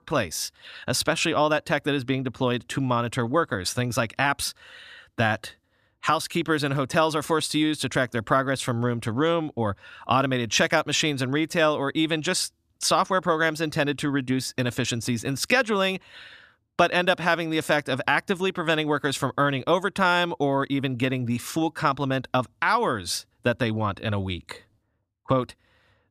especially all that tech that is being deployed to monitor workers. Things like apps that housekeepers in hotels are forced to use to track their progress from room to room, or automated checkout machines in retail, or even just software programs intended to reduce inefficiencies in scheduling but end up having the effect of actively preventing workers from earning overtime or even getting the full complement of hours that they want in a week. Quote,